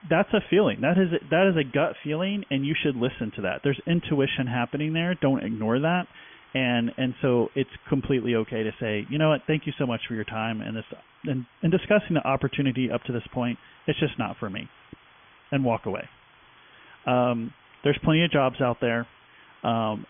That's a feeling. That is that is a gut feeling, and you should listen to that. There's intuition happening there. Don't ignore that. And and so it's completely okay to say, you know what? Thank you so much for your time and this and, and discussing the opportunity up to this point. It's just not for me, and walk away. Um, there's plenty of jobs out there, um,